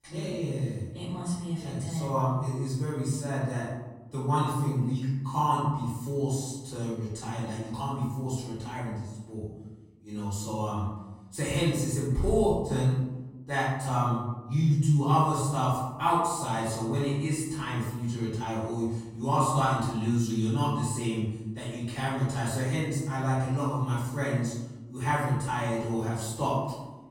Yeah, yeah, yeah, yeah, It must be affecting him. Yeah. So um, him. it's very sad that the one thing we can't be forced to retire, like you can't be forced to retire in this sport, you know. So um, so hence it's important that um you do other stuff outside. So when it is time for you to retire, or you are starting to lose, or you're not the same, that you can retire. So hence, I like a lot of my friends. Who have retired or have stopped,